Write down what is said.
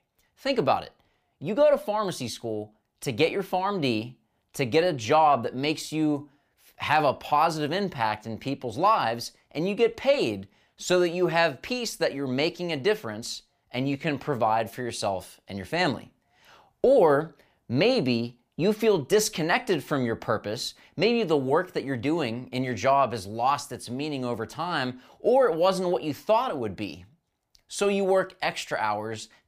Think about it you go to pharmacy school to get your farm D to get a job that makes you f- have a positive impact in people's lives and you get paid so that you have peace that you're making a difference and you can provide for yourself and your family or maybe you feel disconnected from your purpose maybe the work that you're doing in your job has lost its meaning over time or it wasn't what you thought it would be so you work extra hours